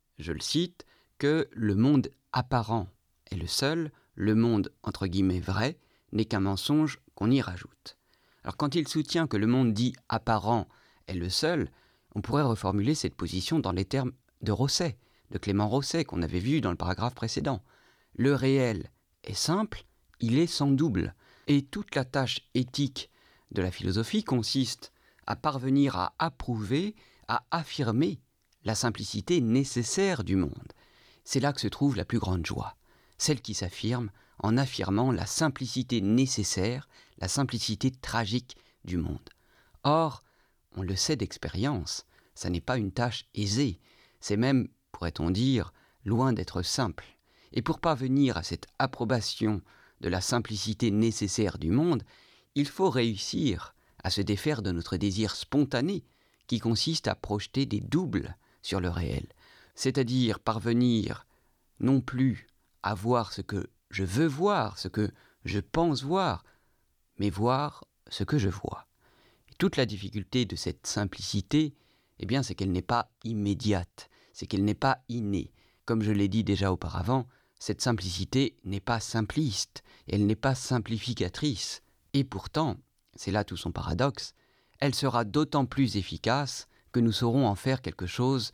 je le cite, que le monde apparent est le seul, le monde entre guillemets vrai n'est qu'un mensonge qu'on y rajoute. Alors quand il soutient que le monde dit apparent est le seul, on pourrait reformuler cette position dans les termes de Rosset, de Clément Rosset qu'on avait vu dans le paragraphe précédent. Le réel est simple, il est sans double. Et toute la tâche éthique de la philosophie consiste à parvenir à approuver, à affirmer la simplicité nécessaire du monde. C'est là que se trouve la plus grande joie, celle qui s'affirme en affirmant la simplicité nécessaire, la simplicité tragique du monde. Or, on le sait d'expérience, ça n'est pas une tâche aisée, c'est même, pourrait-on dire, loin d'être simple. Et pour parvenir à cette approbation de la simplicité nécessaire du monde, il faut réussir à se défaire de notre désir spontané qui consiste à projeter des doubles sur le réel, c'est-à-dire parvenir non plus à voir ce que je veux voir, ce que je pense voir, mais voir ce que je vois. Et toute la difficulté de cette simplicité, eh bien c'est qu'elle n'est pas immédiate, c'est qu'elle n'est pas innée. Comme je l'ai dit déjà auparavant, cette simplicité n'est pas simpliste, elle n'est pas simplificatrice et pourtant c'est là tout son paradoxe. Elle sera d'autant plus efficace que nous saurons en faire quelque chose